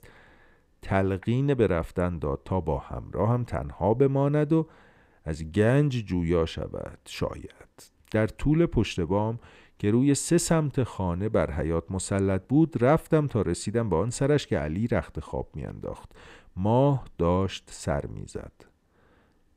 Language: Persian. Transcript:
تلقین به رفتن داد تا با همراه هم تنها بماند و از گنج جویا شود شاید در طول پشت بام که روی سه سمت خانه بر حیات مسلط بود رفتم تا رسیدم به آن سرش که علی رخت خواب میانداخت ماه داشت سر میزد